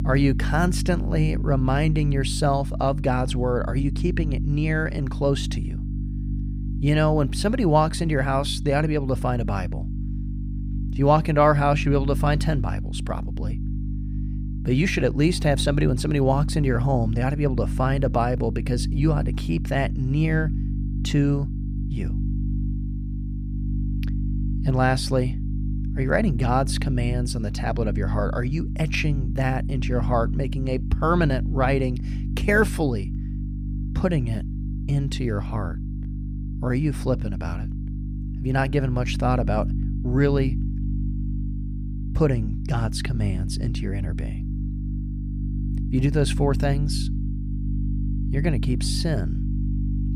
Are you constantly reminding yourself of God's word? Are you keeping it near and close to you? You know, when somebody walks into your house, they ought to be able to find a Bible. If you walk into our house, you'll be able to find 10 Bibles, probably. But you should at least have somebody, when somebody walks into your home, they ought to be able to find a Bible because you ought to keep that near to you. And lastly, are you writing God's commands on the tablet of your heart? Are you etching that into your heart, making a permanent writing, carefully putting it into your heart? Or are you flipping about it? Have you not given much thought about really? Putting God's commands into your inner being. If you do those four things, you're going to keep sin